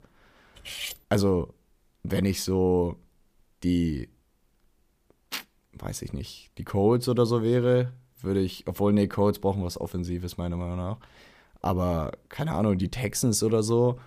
also, wenn ich so die, weiß ich nicht, die Colts oder so wäre, würde ich, obwohl, nee, Colts brauchen was Offensives, meiner Meinung nach. Aber, keine Ahnung, die Texans oder so,